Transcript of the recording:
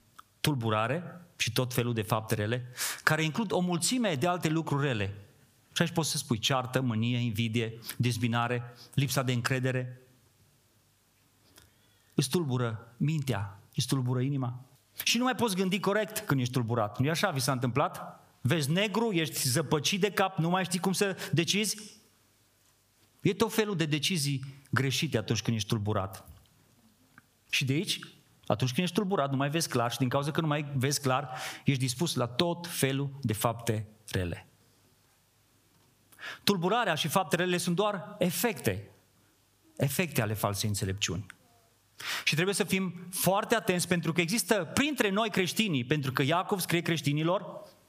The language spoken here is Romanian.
Tulburare și tot felul de fapte rele, care includ o mulțime de alte lucruri rele. Și aici poți să spui ceartă, mânie, invidie, dezbinare, lipsa de încredere. Îți tulbură Mintea îți tulbură inima. Și nu mai poți gândi corect când ești tulburat. Nu-i așa? Vi s-a întâmplat? Vezi negru, ești zăpăcit de cap, nu mai știi cum să decizi? E tot felul de decizii greșite atunci când ești tulburat. Și de aici, atunci când ești tulburat, nu mai vezi clar, și din cauza că nu mai vezi clar, ești dispus la tot felul de fapte rele. Tulburarea și faptele rele sunt doar efecte. Efecte ale falsei înțelepciuni. Și trebuie să fim foarte atenți pentru că există printre noi creștinii, pentru că Iacov scrie creștinilor,